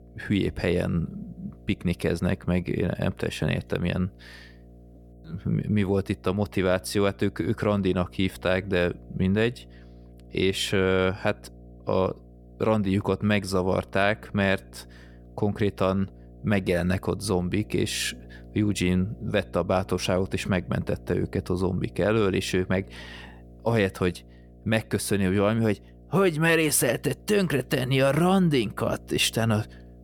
helyen piknikeznek, meg én nem teljesen értem ilyen mi volt itt a motiváció, hát ők, ők Randinak hívták, de mindegy, és ö, hát a randiukat megzavarták, mert konkrétan megjelennek ott zombik, és Eugene vette a bátorságot, és megmentette őket a zombik elől, és ők meg ahelyett, hogy megköszöni, hogy valami, hogy hogy merészelted tönkretenni a randinkat, és